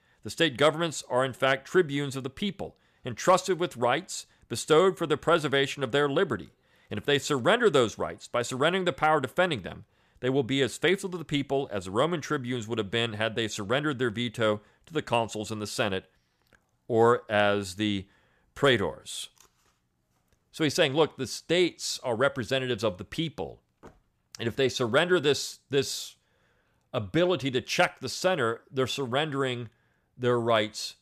The state governments are in fact tribunes of the people, entrusted with rights bestowed for the preservation of their liberty. And if they surrender those rights by surrendering the power defending them, they will be as faithful to the people as the Roman tribunes would have been had they surrendered their veto to the consuls and the senate, or as the praetors. So he's saying look, the states are representatives of the people and if they surrender this, this ability to check the center they're surrendering their rights